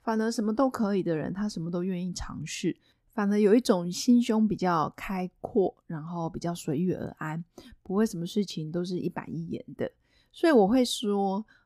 反而什么都可以的人，他什么都愿意尝试。反而有一种心胸比较开阔，然后比较随遇而安，不会什么事情都是一板一眼的。所以我会说。